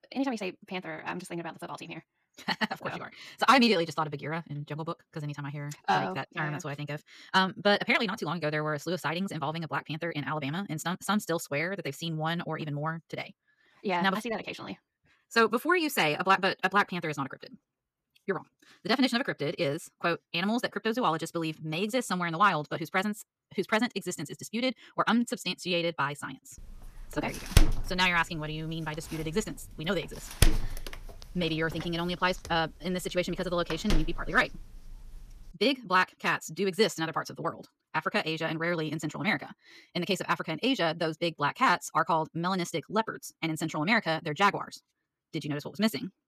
anytime you say Panther, I'm just thinking about the football team here. of course, so. you are. So I immediately just thought of Bagheera in Jungle Book because anytime i hear like, oh, that yeah, term, yeah. that's what i think of um, but apparently not too long ago there were a slew of sightings involving a black panther in alabama and some, some still swear that they've seen one or even more today yeah now, before, i see that occasionally so before you say a black but a black panther is not a cryptid you're wrong the definition of a cryptid is quote Animals that cryptozoologists believe may exist somewhere in the wild, but whose presence, whose present existence is disputed or unsubstantiated by science. So, okay. there you go. So, now you're asking, what do you mean by disputed existence? We know they exist. Maybe you're thinking it only applies uh, in this situation because of the location, and you'd be partly right. Big black cats do exist in other parts of the world, Africa, Asia, and rarely in Central America. In the case of Africa and Asia, those big black cats are called melanistic leopards, and in Central America, they're jaguars. Did you notice what was missing?